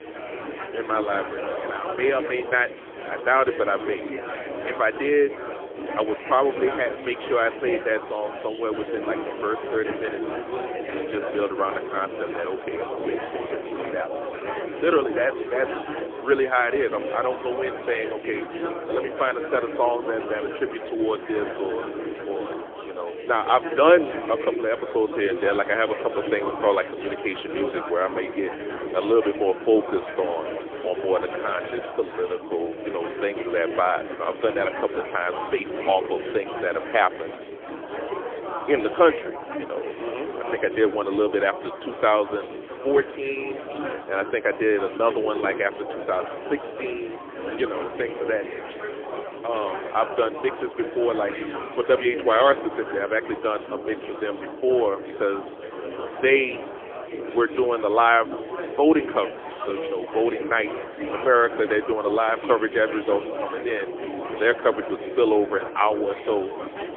in my library, and I may or may not. I doubt it, but I may. If I did, I would probably have make sure I played that song somewhere within like the first thirty minutes, and then just build around the concept that okay, I'm gonna play exposures. We hate Allen tonight. Literally, that's that's really how it is. I'm I don't go in saying okay, well let me find a set of songs that that attribute toward this or or you know. Now I've done a couple of episodes here and there. Like I have a couple of things. that's called like communication music, where I may get a little bit more focused on on more of the conscious political, you know, things of that vibe. You know, I've done that a couple of times based off of things that have happened in the country. You know, mm-hmm. um, I think I did one a little bit after 2014, and I think I did another one, like, after 2016. You know, things of that nature. Um I've done mixes before, like, for WHYR specifically, I've actually done a mix of them before because they were doing the live voting coverage so you know voting night in america they're doing a live coverage as results are coming in but their coverage will spill over an hour or so